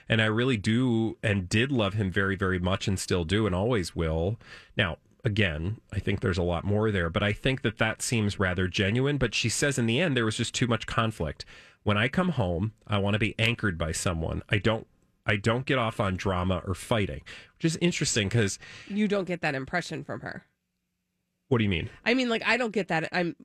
And I really do and did love him very, very much, and still do, and always will. Now again i think there's a lot more there but i think that that seems rather genuine but she says in the end there was just too much conflict when i come home i want to be anchored by someone i don't i don't get off on drama or fighting which is interesting because you don't get that impression from her what do you mean? I mean, like, I don't get that. I'm.